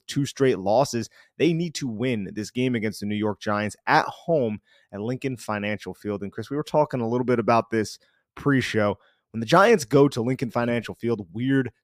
two straight losses they need to win this game against the New York Giants at home at Lincoln Financial Field and Chris we were talking a little bit about this pre-show when the Giants go to Lincoln Financial Field weird